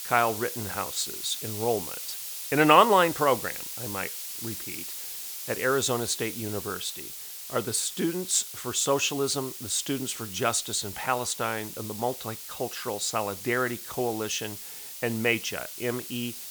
Kyle Rittenhouse's enrollment in an online program, I might repeat, at Arizona State University, Are the Students for Socialism, the Students for Justice in Palestine, and the Multicultural Solidarity Coalition, and MECHA, M E